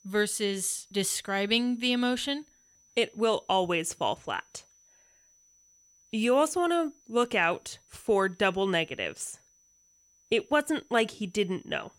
versus describing the emotion, it will always fall flat. You also want to look out for double negatives. It wasn't like he didn't know.